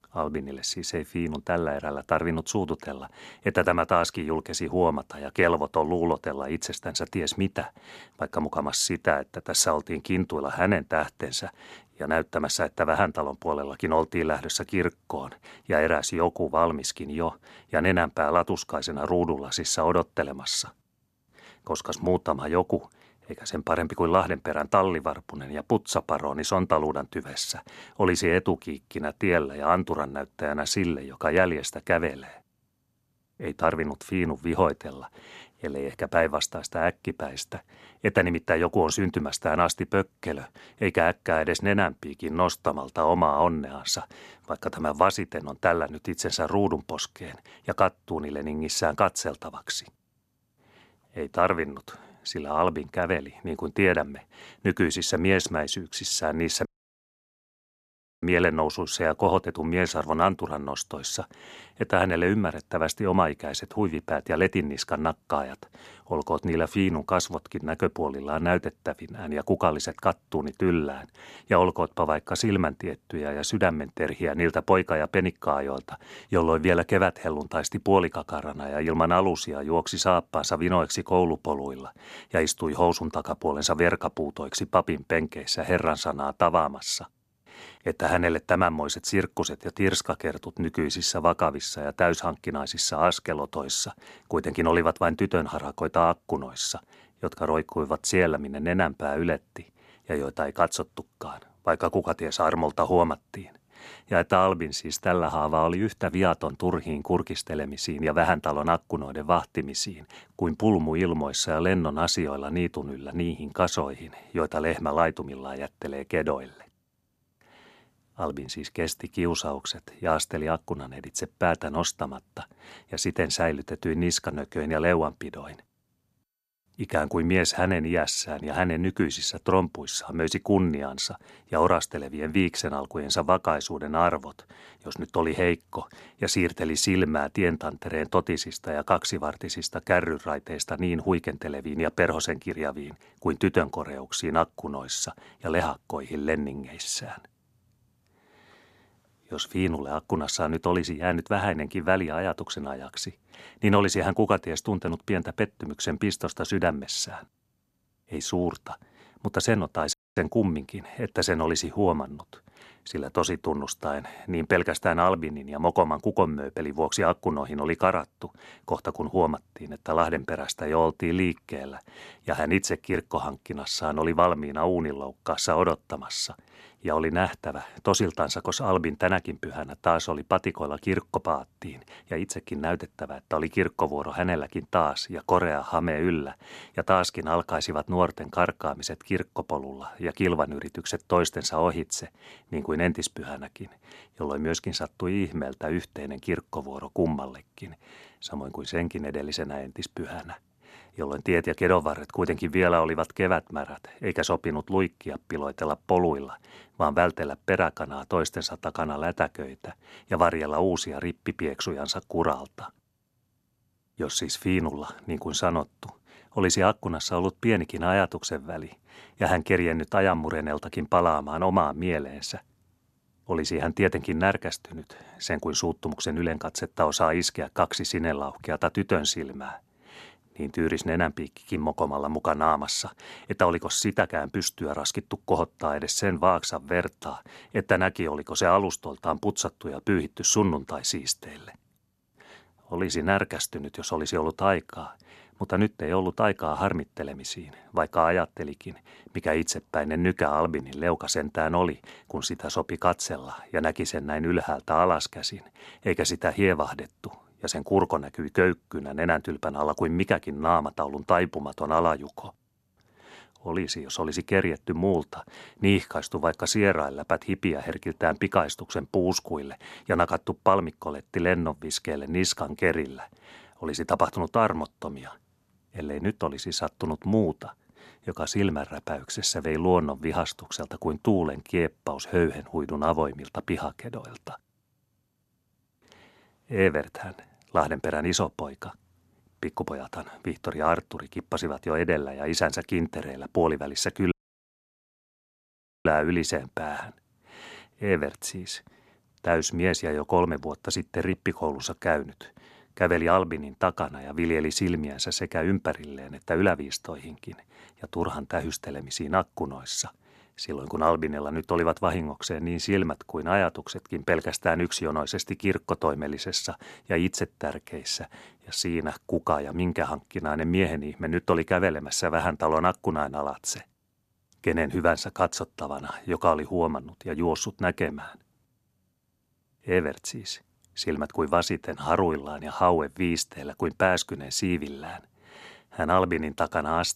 Albinille siis ei fiinun tällä erällä tarvinnut suututella, että tämä taaskin julkesi huomata ja kelvoton luulotella itsestänsä ties mitä, vaikka mukamas sitä, että tässä oltiin kintuilla hänen tähtensä ja näyttämässä, että vähän talon puolellakin oltiin lähdössä kirkkoon ja eräs joku valmiskin jo ja nenänpää latuskaisena ruudulla odottelemassa. Koska muutama joku, eikä sen parempi kuin Lahdenperän tallivarpunen ja putsaparoni sontaluudan tyvessä, olisi etukiikkinä tiellä ja anturan näyttäjänä sille, joka jäljestä kävelee. Ei tarvinnut fiinu vihoitella, ellei ehkä päinvastaista äkkipäistä, että nimittäin joku on syntymästään asti pökkelö, eikä äkkä edes nenämpiikin nostamalta omaa onneansa, vaikka tämä vasiten on tällä nyt itsensä ruudun poskeen ja kattuunille ningissään katseltavaksi. Ei tarvinnut, sillä Albin käveli, niin kuin tiedämme, nykyisissä miesmäisyyksissään niissä mielennousuissa ja kohotetun miesarvon anturannostoissa, että hänelle ymmärrettävästi omaikäiset huivipäät ja letinniskan nakkaajat, olkoot niillä fiinun kasvotkin näköpuolillaan näytettävinään ja kukalliset kattuunit yllään, ja olkootpa vaikka silmäntiettyjä ja sydämenterhiä niiltä poika- ja penikkaajoilta, jolloin vielä keväthellun taisti puolikakarana ja ilman alusia juoksi saappaansa vinoiksi koulupoluilla ja istui housun takapuolensa verkapuutoiksi papin penkeissä Herran sanaa tavaamassa, että hänelle tämänmoiset sirkkuset ja tirskakertut nykyisissä vakavissa ja täyshankkinaisissa askelotoissa kuitenkin olivat vain tytön harakoita akkunoissa, jotka roikkuivat siellä, minne nenänpää yletti, ja joita ei katsottukaan, vaikka kuka ties armolta huomattiin ja että Albin siis tällä haava oli yhtä viaton turhiin kurkistelemisiin ja vähän talon akkunoiden vahtimisiin kuin pulmuilmoissa ja lennon asioilla niitun yllä niihin kasoihin, joita lehmä laitumillaan jättelee kedoille. Albin siis kesti kiusaukset ja asteli akkunan editse päätä nostamatta ja siten säilytetyin niskanököin ja leuanpidoin, ikään kuin mies hänen iässään ja hänen nykyisissä trompuissaan möysi kunniansa ja orastelevien viiksen alkujensa vakaisuuden arvot, jos nyt oli heikko ja siirteli silmää tientantereen totisista ja kaksivartisista kärryraiteista niin huikenteleviin ja perhosen kirjaviin kuin tytönkoreuksiin akkunoissa ja lehakkoihin lenningeissään. Jos fiinulle akkunassaan nyt olisi jäänyt vähäinenkin väli ajatuksen ajaksi, niin olisi hän kukaties tuntenut pientä pettymyksen pistosta sydämessään. Ei suurta, mutta sen sen kumminkin, että sen olisi huomannut, sillä tosi tunnustaen niin pelkästään Albinin ja mokoman kukonmööpelin vuoksi akkunoihin oli karattu, kohta kun huomattiin, että Lahden perästä jo oltiin liikkeellä ja hän itse kirkkohankkinassaan oli valmiina uuninloukkaassa odottamassa ja oli nähtävä, tosiltansa, koska Albin tänäkin pyhänä taas oli patikoilla kirkkopaattiin ja itsekin näytettävä, että oli kirkkovuoro hänelläkin taas ja korea hame yllä ja taaskin alkaisivat nuorten karkaamiset kirkkopolulla ja kilvan yritykset toistensa ohitse, niin kuin entispyhänäkin, jolloin myöskin sattui ihmeeltä yhteinen kirkkovuoro kummallekin, samoin kuin senkin edellisenä entispyhänä jolloin tiet ja kedonvarret kuitenkin vielä olivat kevätmärät, eikä sopinut luikkia piloitella poluilla, vaan vältellä peräkanaa toistensa takana lätäköitä ja varjella uusia rippipieksujansa kuralta. Jos siis fiinulla, niin kuin sanottu, olisi akkunassa ollut pienikin ajatuksen väli, ja hän kerjennyt ajanmureneltakin palaamaan omaa mieleensä, olisi hän tietenkin närkästynyt, sen kuin suuttumuksen ylenkatsetta osaa iskeä kaksi sinelauhkeata tytön silmää, niin tyyris nenänpiikkikin mokomalla muka naamassa, että oliko sitäkään pystyä raskittu kohottaa edes sen vaaksa vertaa, että näki oliko se alustoltaan putsattu ja pyyhitty sunnuntai siisteille. Olisi närkästynyt, jos olisi ollut aikaa, mutta nyt ei ollut aikaa harmittelemisiin, vaikka ajattelikin, mikä itsepäinen nykä albinin leukasentään oli, kun sitä sopi katsella ja näki sen näin ylhäältä alaskäsin, eikä sitä hievahdettu ja sen kurko näkyi köykkynä nenän tylpän alla kuin mikäkin naamataulun taipumaton alajuko. Olisi, jos olisi kerjetty muulta, niihkaistu vaikka sierailläpät hipiä herkiltään pikaistuksen puuskuille ja nakattu palmikkoletti lennonviskeelle niskan kerillä. Olisi tapahtunut armottomia, ellei nyt olisi sattunut muuta, joka silmäräpäyksessä vei luonnon vihastukselta kuin tuulen kieppaus höyhenhuidun avoimilta pihakedoilta. Everthän, Lahdenperän iso poika, pikkupojatan Vihtori ja Arturi kippasivat jo edellä ja isänsä kintereillä puolivälissä kylää yliseen päähän. Evert siis, täysmies ja jo kolme vuotta sitten rippikoulussa käynyt, käveli albinin takana ja viljeli silmiänsä sekä ympärilleen että yläviistoihinkin ja turhan tähystelemisiin akkunoissa. Silloin kun Albinella nyt olivat vahingokseen niin silmät kuin ajatuksetkin pelkästään yksionoisesti kirkkotoimellisessa ja itsetärkeissä, ja siinä kuka ja minkä hankkinainen mieheni me nyt oli kävelemässä vähän talon akkunain alatse. Kenen hyvänsä katsottavana, joka oli huomannut ja juossut näkemään. Evert siis, silmät kuin vasiten haruillaan ja haue viisteellä kuin pääskynen siivillään. Hän Albinin takana